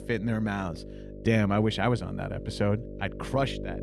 fit in their mouths. Damn, I wish I was on that episode. I'd crush that.